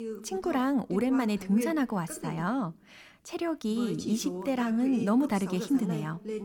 친구랑 오랜만에 등산하고 왔어요. 체력이 20대랑은 너무 다르게 힘드네요.